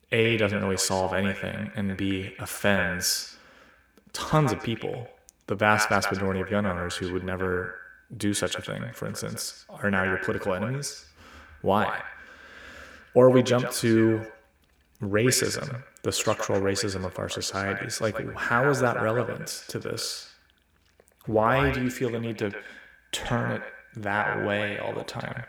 A doesn't really solve anything and B offends tons of people, the vast, vast majority of gun owners who would never do such a thing, for instance, are now your political enemies? Why? Or we jump to racism, the structural racism of our societies. Like, how is that relevant to this? Why do you feel the need to turn it that way all the time?